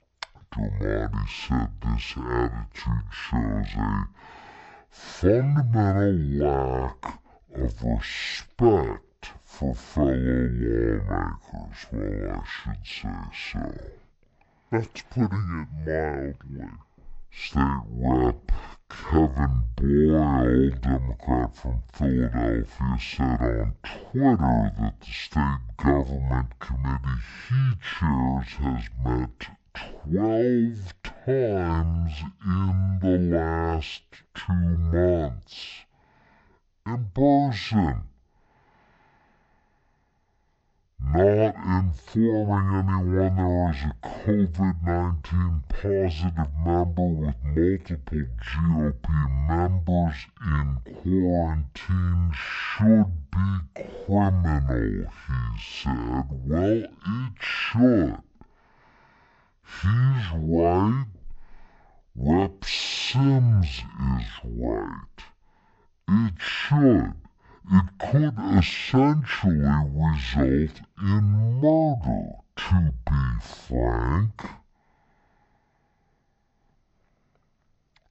dermodi said this attitude shows a fundamental lack of respect for fellow lawmakers well i should say so that's putting it mildly. State Rep. Kevin Boyle, Democrat from Philadelphia, said on Twitter that the state government committee he chairs has met 12 times in the last two months in person. Not informing anyone there is a COVID 19 positive member with multiple GOP members in quarantine should be criminal, he said. Well, it should. He's right. Rep. Sims is right it should it could essentially result in murder to be frank